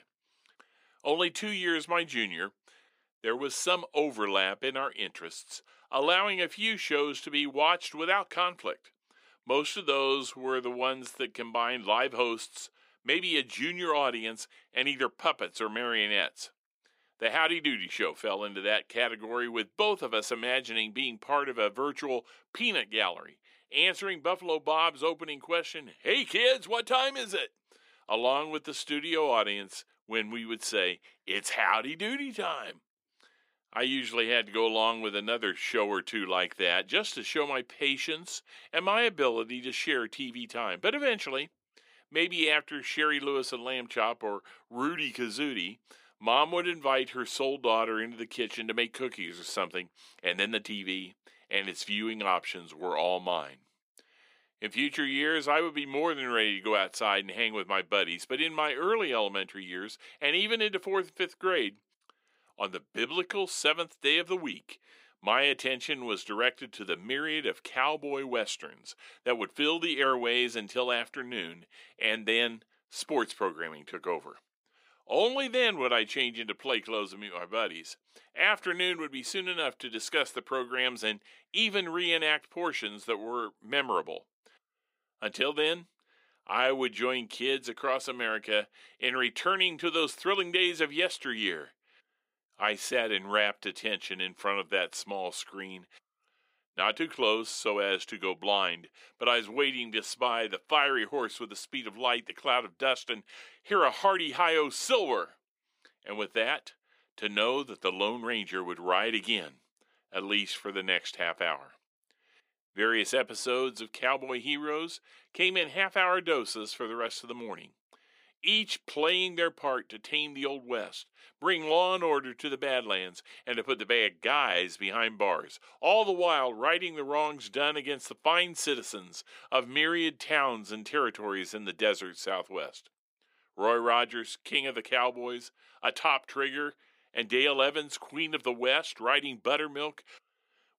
Only 2 years my junior, there was some overlap in our interests, allowing a few shows to be watched without conflict. Most of those were the ones that combined live hosts Maybe a junior audience, and either puppets or marionettes. The Howdy Doody show fell into that category, with both of us imagining being part of a virtual peanut gallery, answering Buffalo Bob's opening question, Hey kids, what time is it? along with the studio audience when we would say, It's Howdy Doody time. I usually had to go along with another show or two like that just to show my patience and my ability to share TV time, but eventually maybe after sherry lewis and lamb chop or rudy kazudi mom would invite her sole daughter into the kitchen to make cookies or something and then the tv and its viewing options were all mine. in future years i would be more than ready to go outside and hang with my buddies but in my early elementary years and even into fourth and fifth grade on the biblical seventh day of the week. My attention was directed to the myriad of cowboy westerns that would fill the airways until afternoon, and then sports programming took over. Only then would I change into play clothes and meet my buddies. Afternoon would be soon enough to discuss the programs and even reenact portions that were memorable. Until then, I would join kids across America in returning to those thrilling days of yesteryear. I sat in rapt attention in front of that small screen, not too close so as to go blind, but I was waiting to spy the fiery horse with the speed of light, the cloud of dust, and hear a hearty hio silver, and with that, to know that the Lone Ranger would ride again, at least for the next half hour. Various episodes of Cowboy Heroes came in half hour doses for the rest of the morning. Each playing their part to tame the old West, bring law and order to the Badlands, and to put the bad guys behind bars, all the while righting the wrongs done against the fine citizens of myriad towns and territories in the desert Southwest. Roy Rogers, king of the Cowboys, a top trigger, and Dale Evans, queen of the West, riding buttermilk,